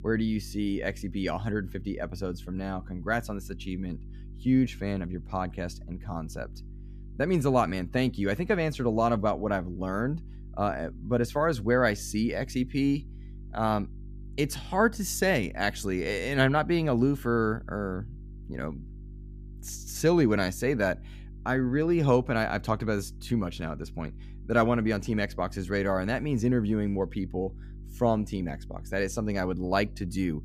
where do you see xcp 150 episodes from now congrats on this achievement huge fan of your podcast and concept that means a lot man thank you i think i've answered a lot about what i've learned uh, but as far as where i see xcp um, it's hard to say actually and i'm not being a aloof or, or you know silly when i say that I really hope, and I, I've talked about this too much now at this point, that I want to be on Team Xbox's radar. And that means interviewing more people from Team Xbox. That is something I would like to do.